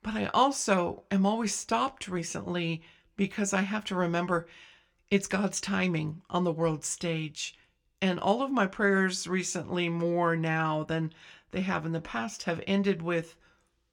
But I also am always stopped recently because I have to remember it's God's timing on the world stage. And all of my prayers recently, more now than they have in the past, have ended with